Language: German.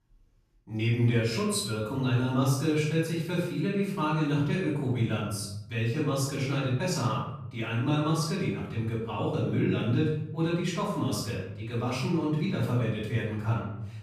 Neben der Schutzwirkung einer Maske stellt sich für viele die Frage nach der Ökobilanz welche Maske schneidet besser ab, die Einmalmaske, die nach dem Gebrauch im Müll landet, oder die Stoffmaske, die gewaschen und wiederverwendet werden kann.